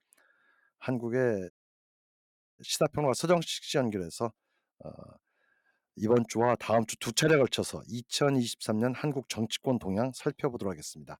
한국의 시사평화 서정식 시언결에서 어 이번 주와 다음 주두차례걸 쳐서 2023년 한국 정치권 동향 살펴보도록 하겠습니다.